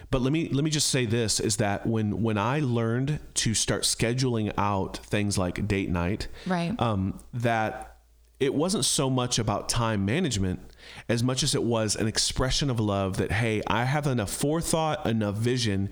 but let me let me just say this: is that when when I learned to start scheduling out things like date night, right. um, that it wasn't so much about time management as much as it was an expression of love. That hey, I have enough forethought, enough vision